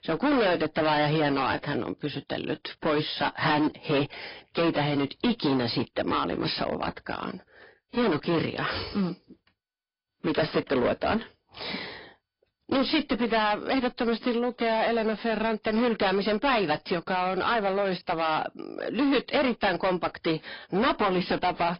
se on kunnioitettavaa ja hienoa, että hän on pysytellyt poissa hän, he, keitä he nyt ikinä sitten maailmassa ovatkaan. Hieno kirja. Mm-hmm. Mitäs sitten luetaan? No sitten pitää ehdottomasti lukea Elena Ferranten hylkäämisen päivät, joka on aivan loistava, lyhyt, erittäin kompakti, Napolissa